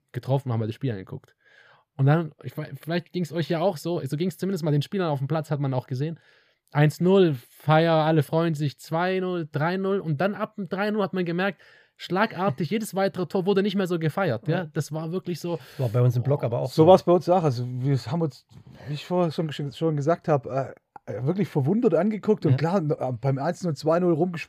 getroffen, und haben wir das Spiel angeguckt und dann, vielleicht ging es euch ja auch so, so ging es zumindest mal den Spielern auf dem Platz, hat man auch gesehen. 1-0, feier, alle freuen sich 2-0, 3-0. Und dann ab 3-0 hat man gemerkt, schlagartig, jedes weitere Tor wurde nicht mehr so gefeiert. Ja. Ja? Das war wirklich so. War bei uns im Block oh, aber auch. So, so war es bei uns auch. Also, wir haben uns, wie ich vorher schon gesagt habe, wirklich verwundert angeguckt. Ja. Und klar, beim 1-0-2-0